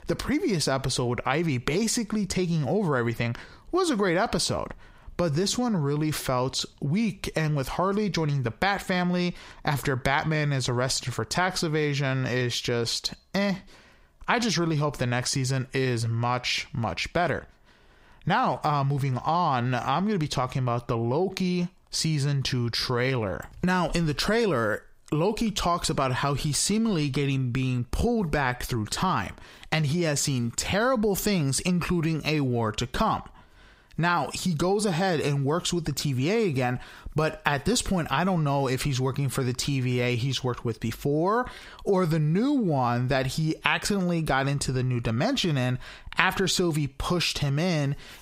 the previous episode ivy basically taking over everything was a great episode but this one really felt weak and with harley joining the bat family after batman is arrested for tax evasion is just eh i just really hope the next season is much much better now, uh, moving on, I'm going to be talking about the Loki season two trailer. Now, in the trailer, Loki talks about how he's seemingly getting being pulled back through time, and he has seen terrible things, including a war to come. Now, he goes ahead and works with the TVA again, but at this point, I don't know if he's working for the TVA he's worked with before or the new one that he accidentally got into the new dimension in after Sylvie pushed him in